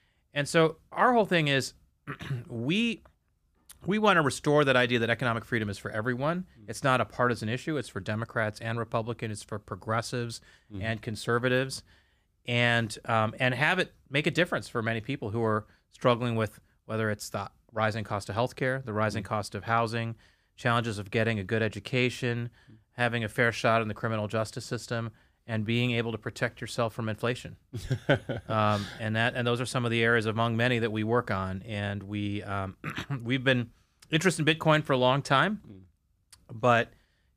And so our whole thing is we. We want to restore that idea that economic freedom is for everyone. It's not a partisan issue. It's for Democrats and Republicans. It's for progressives mm-hmm. and conservatives and um, and have it make a difference for many people who are struggling with whether it's the rising cost of health care, the rising mm-hmm. cost of housing, challenges of getting a good education, having a fair shot in the criminal justice system. And being able to protect yourself from inflation, um, and, that, and those are some of the areas among many that we work on. And we um, have been interested in Bitcoin for a long time, mm. but